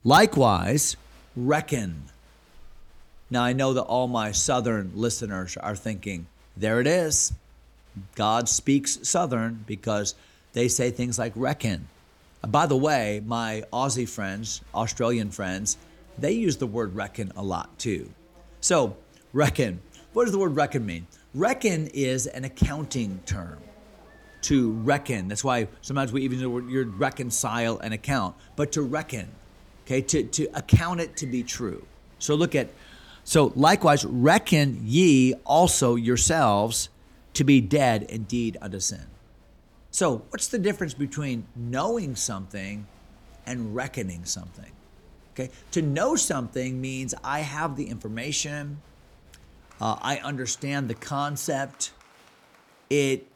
Likewise, reckon. Now, I know that all my Southern listeners are thinking, there it is. God speaks Southern because they say things like reckon. By the way, my Aussie friends, Australian friends, they use the word reckon a lot too. So reckon. What does the word reckon mean? Reckon is an accounting term. To reckon. That's why sometimes we even know the you're reconcile an account, but to reckon, okay, to, to account it to be true. So look at, so likewise, reckon ye also yourselves to be dead indeed unto sin. So what's the difference between knowing something and reckoning something? Okay. to know something means I have the information uh, I understand the concept it,